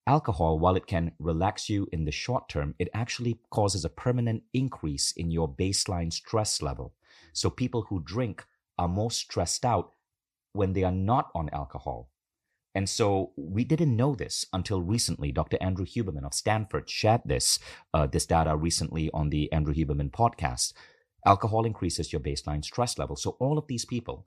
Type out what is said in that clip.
Alcohol, while it can relax you in the short term, it actually causes a permanent increase in your baseline stress level. So people who drink are more stressed out when they are not on alcohol. And so we didn't know this until recently. Dr. Andrew Huberman of Stanford shared this, uh, this data recently on the Andrew Huberman podcast. Alcohol increases your baseline stress level. So, all of these people